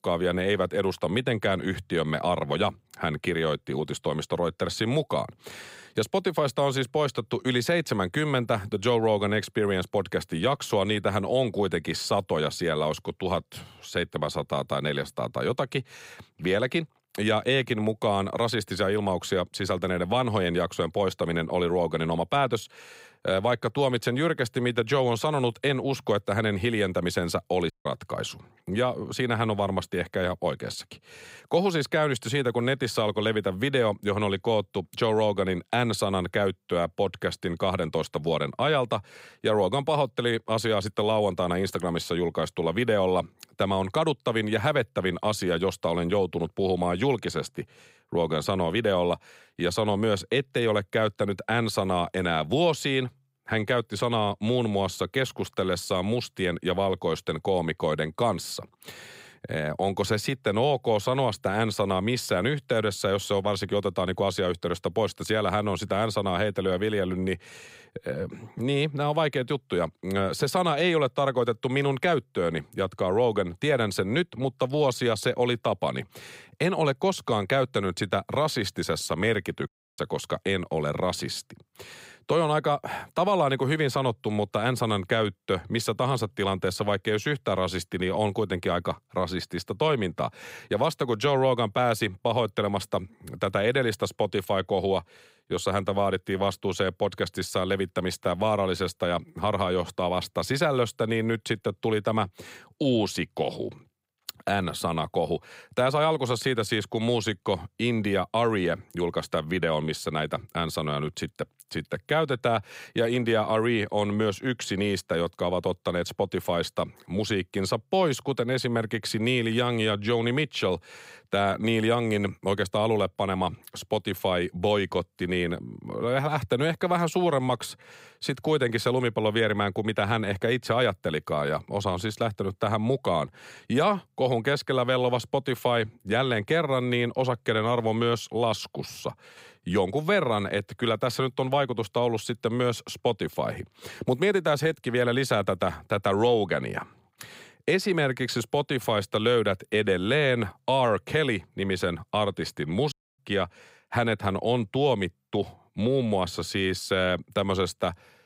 ne eivät edusta mitenkään yhtiömme arvoja, hän kirjoitti uutistoimisto Reutersin mukaan. Ja Spotifysta on siis poistettu yli 70 The Joe Rogan Experience podcastin jaksoa, niitähän on kuitenkin satoja siellä, olisiko 1700 tai 400 tai jotakin, vieläkin. Ja Eekin mukaan rasistisia ilmauksia sisältäneiden vanhojen jaksojen poistaminen oli Roganin oma päätös. Vaikka tuomitsen jyrkästi, mitä Joe on sanonut, en usko, että hänen hiljentämisensä olisi ratkaisu. Ja siinä hän on varmasti ehkä ihan oikeassakin. Kohu siis käynnistyi siitä, kun netissä alkoi levitä video, johon oli koottu Joe Roganin N-sanan käyttöä podcastin 12 vuoden ajalta. Ja Rogan pahoitteli asiaa sitten lauantaina Instagramissa julkaistulla videolla. Tämä on kaduttavin ja hävettävin asia, josta olen joutunut puhumaan julkisesti. Rogan sanoo videolla ja sanoo myös, ettei ole käyttänyt n-sanaa enää vuosiin. Hän käytti sanaa muun muassa keskustellessaan mustien ja valkoisten koomikoiden kanssa. Onko se sitten ok sanoa sitä n-sanaa missään yhteydessä, jos se on varsinkin otetaan niinku asiayhteydestä pois, että siellä hän on sitä n-sanaa heitellyt ja viljellyt, niin, niin nämä on vaikeita juttuja. Se sana ei ole tarkoitettu minun käyttööni, jatkaa Rogan. Tiedän sen nyt, mutta vuosia se oli tapani. En ole koskaan käyttänyt sitä rasistisessa merkityksessä, koska en ole rasisti toi on aika tavallaan niin kuin hyvin sanottu, mutta n sanan käyttö missä tahansa tilanteessa, vaikkei olisi yhtään rasisti, niin on kuitenkin aika rasistista toimintaa. Ja vasta kun Joe Rogan pääsi pahoittelemasta tätä edellistä Spotify-kohua, jossa häntä vaadittiin vastuuseen podcastissaan levittämistä ja vaarallisesta ja harhaanjohtavasta vasta sisällöstä, niin nyt sitten tuli tämä uusi kohu. N-sana kohu. Tämä sai alkusa siitä siis, kun muusikko India Arie julkaisi video, videon, missä näitä N-sanoja nyt sitten sitten käytetään. Ja India Ari on myös yksi niistä, jotka ovat ottaneet Spotifysta musiikkinsa pois, kuten esimerkiksi Neil Young ja Joni Mitchell. Tämä Neil Youngin oikeastaan alulle panema Spotify-boikotti, niin on lähtenyt ehkä vähän suuremmaksi sitten kuitenkin se lumipallo vierimään kuin mitä hän ehkä itse ajattelikaan ja osa on siis lähtenyt tähän mukaan. Ja kohun keskellä vellova Spotify jälleen kerran, niin osakkeiden arvo myös laskussa jonkun verran, että kyllä tässä nyt on vaikutusta ollut sitten myös Spotifyhin. Mutta mietitään hetki vielä lisää tätä, tätä Rogania. Esimerkiksi Spotifysta löydät edelleen R. Kelly-nimisen artistin musiikkia. Hänethän on tuomittu muun muassa siis tämmöisestä